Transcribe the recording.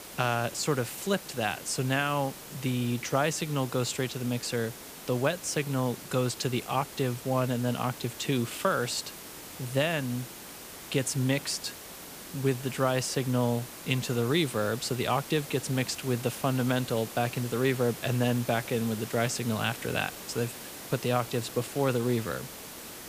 sort of flipped that. So now the dry signal goes straight to the mixer. The wet signal goes to the octave one and then octave two first, then gets mixed with the dry signal into the reverb so the octave gets mixed with the fundamental back into the reverb and then back in with the dry signal after that so they've put the octaves before the reverb